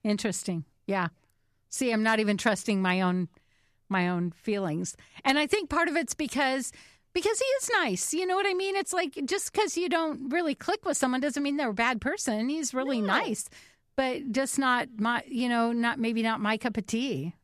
Interesting. Yeah. See, I'm not even trusting my own my own feelings. And I think part of it's because because he is nice. You know what I mean? It's like just cuz you don't really click with someone doesn't mean they're a bad person. He's really yeah. nice, but just not my, you know, not maybe not my cup of tea.